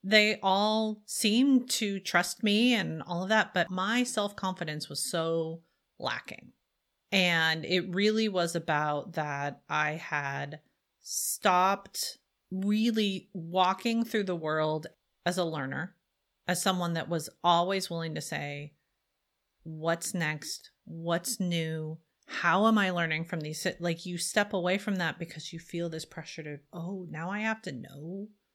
They all seemed to trust me and all of that, but my self confidence was so lacking. And it really was about that I had stopped really walking through the world as a learner, as someone that was always willing to say, What's next? What's new? How am I learning from these? Like you step away from that because you feel this pressure to, Oh, now I have to know